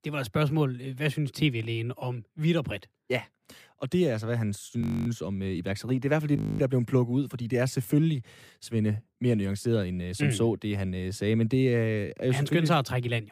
Det var et spørgsmål, hvad synes tv lægen om bredt? Ja. Og det er altså, hvad han synes om øh, iværksætteri. Det er i hvert fald det, der er blevet plukket ud, fordi det er selvfølgelig Svende, mere nuanceret end øh, som mm. så, det han øh, sagde. men det, øh, er jo ja, Han skyndte sig at trække i land,